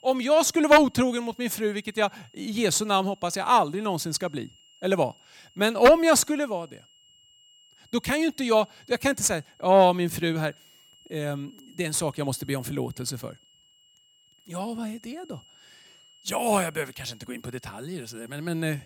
Om jag skulle vara otrogen mot min fru, vilket jag i Jesu namn hoppas jag aldrig någonsin ska bli, eller vad? Men om jag skulle vara det, då kan ju inte jag jag kan inte säga ja, min fru, här, det är en sak jag måste be om förlåtelse för. Ja, vad är det då? Ja, jag behöver kanske inte gå in på detaljer, och så där, men, men